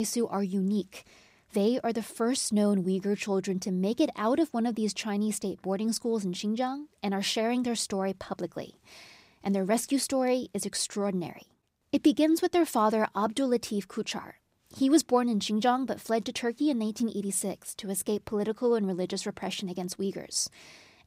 are unique. They are the first known Uyghur children to make it out of one of these Chinese state boarding schools in Xinjiang and are sharing their story publicly. And their rescue story is extraordinary. It begins with their father, Abdul Latif Kuchar. He was born in Xinjiang but fled to Turkey in 1986 to escape political and religious repression against Uyghurs.